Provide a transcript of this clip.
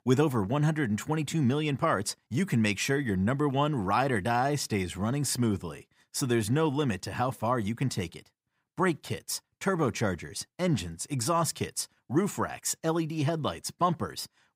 With over 122 million parts, you can make sure your number one ride or die stays running smoothly. So there's no limit to how far you can take it. Brake kits, turbochargers, engines, exhaust kits, roof racks, LED headlights, bumpers,